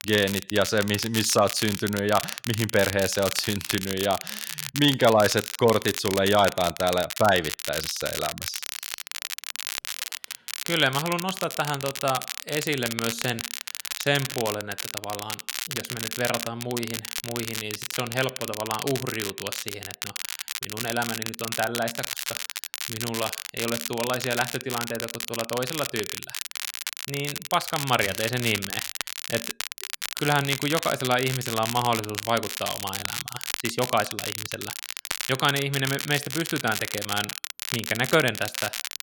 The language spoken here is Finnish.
geenit, ja se missä olet syntynyt, ja mihin perheeseen olet syntynyt, ja minkälaiset kortit sulle jaetaan täällä päivittäisessä elämässä. Kyllä, ja mä haluan nostaa tähän tota, esille myös sen, sen, puolen, että tavallaan jos me nyt verrataan muihin, muihin niin sit se on helppo tavallaan uhriutua siihen, että no, minun elämäni nyt on tällaista, koska minulla ei ole tuollaisia lähtötilanteita kuin tuolla toisella tyypillä. Niin paskan marja, ei se niin mene. Et, kyllähän niin kuin jokaisella ihmisellä on mahdollisuus vaikuttaa omaan elämään. Siis jokaisella ihmisellä. Jokainen ihminen, me, meistä pystytään tekemään minkä näköinen tästä